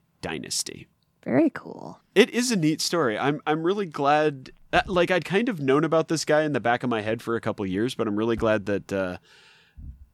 Dynasty. Very cool. It is a neat story. I'm, I'm really glad. That, like I'd kind of known about this guy in the back of my head for a couple of years, but I'm really glad that uh,